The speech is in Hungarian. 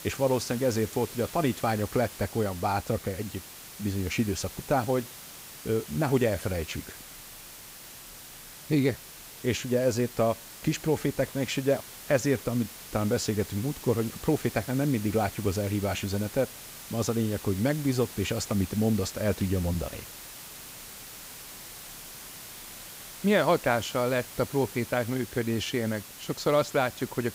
és valószínűleg ezért volt, hogy a tanítványok lettek olyan bátrak egy bizonyos időszak után, hogy nehogy elfelejtsük. Igen. És ugye ezért a kis proféteknek, és ugye ezért, amit talán beszélgetünk múltkor, hogy a proféteknek nem mindig látjuk az elhívás üzenetet, az a lényeg, hogy megbízott, és azt, amit mond, azt el tudja mondani. Milyen hatással lett a proféták működésének? Sokszor azt látjuk, hogy a